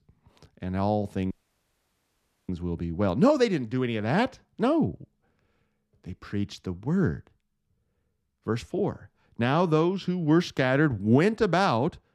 And all things will be well. No, they didn't do any of that. No, they preached the word. Verse 4 Now those who were scattered went about